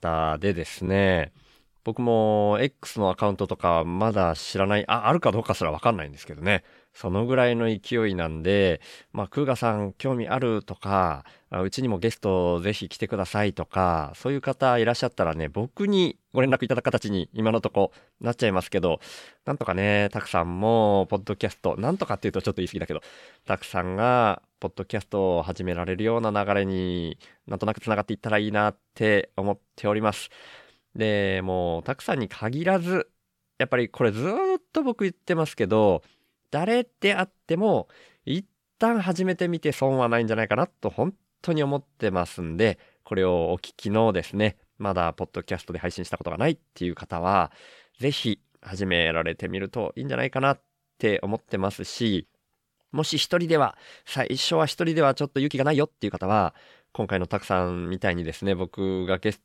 でですね、僕も X のアカウントとかまだ知らないあ、あるかどうかすら分かんないんですけどね。そのぐらいの勢いなんで、まあ、空がさん興味あるとか、うちにもゲストぜひ来てくださいとか、そういう方いらっしゃったらね、僕にご連絡いただく形に今のとこなっちゃいますけど、なんとかね、たくさんも、ポッドキャスト、なんとかって言うとちょっと言い過ぎだけど、たくさんが、ポッドキャストを始められるような流れに、なんとなくつながっていったらいいなって思っております。で、もう、たくさんに限らず、やっぱりこれずっと僕言ってますけど、誰であっても、一旦始めてみて損はないんじゃないかなと、本当に思ってますんで、これをお聞きのですね、まだポッドキャストで配信したことがないっていう方は、ぜひ始められてみるといいんじゃないかなって思ってますし、もし一人では、最初は一人ではちょっと勇気がないよっていう方は、今回のたくさんみたいにですね、僕がゲス